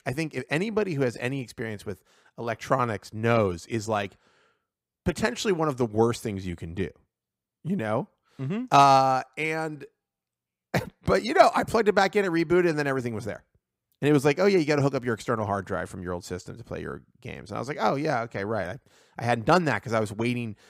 I think if anybody who has any experience with electronics knows is like potentially one of the worst things you can do, you know? Mm-hmm. Uh, and, but, you know, I plugged it back in, it rebooted, and then everything was there. And it was like, oh yeah, you gotta hook up your external hard drive from your old system to play your games. And I was like, oh yeah, okay, right. I, I hadn't done that because I was waiting.